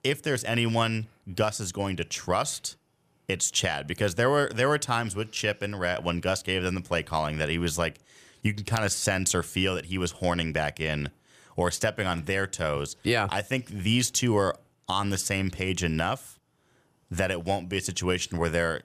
if there's anyone Gus is going to trust, it's Chad. Because there were there were times with Chip and Rhett when Gus gave them the play calling that he was like you can kind of sense or feel that he was horning back in or stepping on their toes. Yeah. I think these two are on the same page enough. That it won't be a situation where there